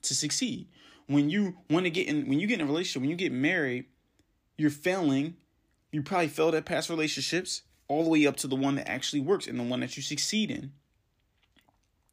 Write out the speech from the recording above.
to succeed. When you want to get in, when you get in a relationship, when you get married, you're failing. You probably failed at past relationships all the way up to the one that actually works. And the one that you succeed in.